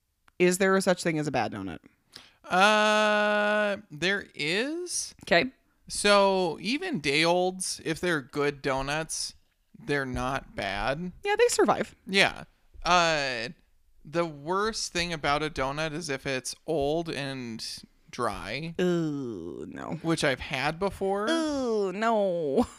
Is there a such thing as a bad donut? Uh there is. Okay. So even day olds, if they're good donuts, they're not bad. Yeah, they survive. Yeah. Uh the worst thing about a donut is if it's old and Dry. Ooh, no. Which I've had before. Ooh, no.